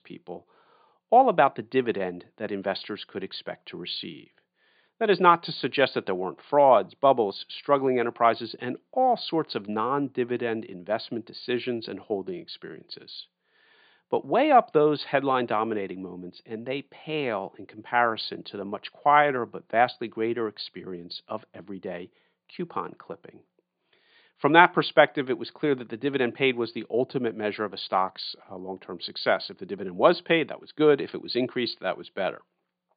people, all about the dividend that investors could expect to receive. That is not to suggest that there weren't frauds, bubbles, struggling enterprises, and all sorts of non dividend investment decisions and holding experiences. But weigh up those headline dominating moments, and they pale in comparison to the much quieter but vastly greater experience of everyday coupon clipping. From that perspective, it was clear that the dividend paid was the ultimate measure of a stock's uh, long term success. If the dividend was paid, that was good. If it was increased, that was better.